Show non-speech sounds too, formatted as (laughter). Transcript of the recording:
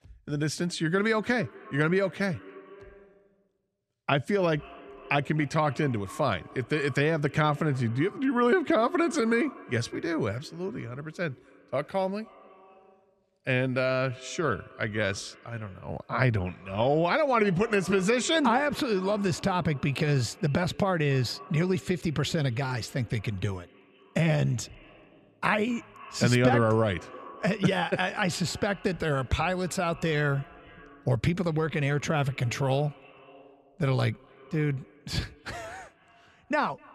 in the distance you're gonna be okay you're gonna be okay I feel like I can be talked into it fine. If they, if they have the confidence, do you, do you really have confidence in me? Yes, we do. Absolutely. 100%. Talk calmly. And uh, sure, I guess. I don't know. I don't know. I don't want to be put in this position. I absolutely love this topic because the best part is nearly 50% of guys think they can do it. And I. Suspect, and the other are right. (laughs) yeah. I, I suspect that there are pilots out there or people that work in air traffic control. That are like, "Dude (laughs) now,